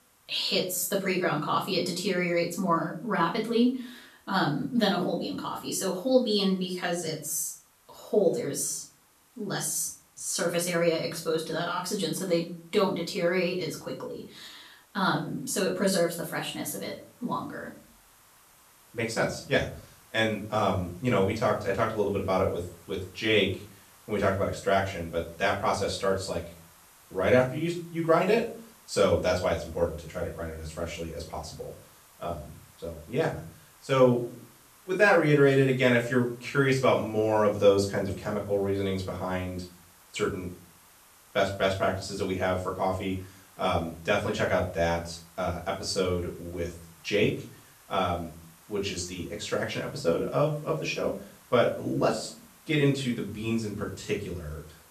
hits the pre-ground coffee it deteriorates more rapidly um, than a whole bean coffee so whole bean because it's whole there's less surface area exposed to that oxygen so they don't deteriorate as quickly um so it preserves the freshness a bit longer makes sense yeah and um you know we talked I talked a little bit about it with with Jake when we talked about extraction but that process starts like right after you you grind it so that's why it's important to try to grind it as freshly as possible. Um, so yeah. So with that reiterated again, if you're curious about more of those kinds of chemical reasonings behind certain best best practices that we have for coffee, um, definitely check out that uh, episode with Jake, um, which is the extraction episode of, of the show. But let's get into the beans in particular.